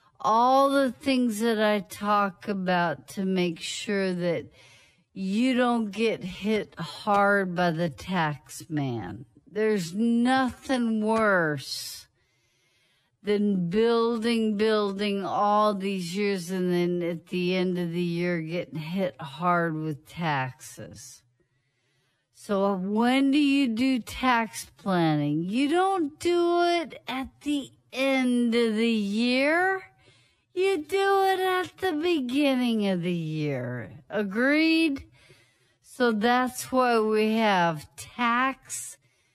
all the things that I talk about to make sure that you don't get hit hard by the tax man. There's nothing worse than building, building all these years and then at the end of the year getting hit hard with taxes. So when do you do tax planning? You don't do it at the end of the year. You do it at the beginning of the year. Agreed? So that's why we have tax.